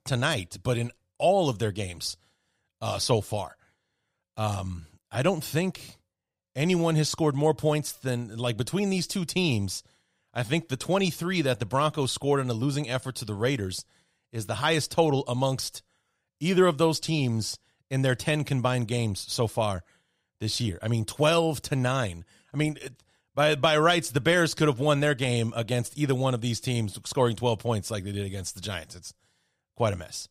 tonight but in all of their games uh, so far um i don't think anyone has scored more points than like between these two teams i think the 23 that the broncos scored in a losing effort to the raiders is the highest total amongst either of those teams in their 10 combined games so far this year i mean 12 to 9 i mean it, by, by rights the bears could have won their game against either one of these teams scoring 12 points like they did against the giants it's quite a mess